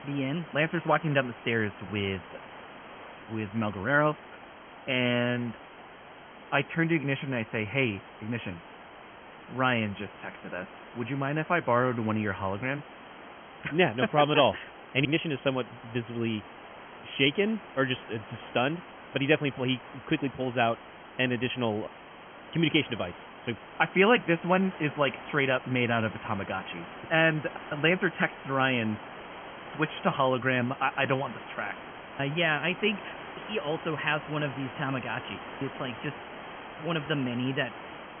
be in lancer's walking down the stairs with with mel guerrero and i turn to ignition and i say hey ignition ryan just texted us would you mind if i borrowed one of your holograms yeah no problem at all and ignition is somewhat visibly shaken or just just stunned but he definitely he quickly pulls out an additional communication device. So I feel like this one is like straight up made out of a Tamagotchi. And Lancer texts Ryan, switch to hologram. I, I don't want this tracked. Uh, yeah, I think he also has one of these Tamagotchis. It's like just one of the many that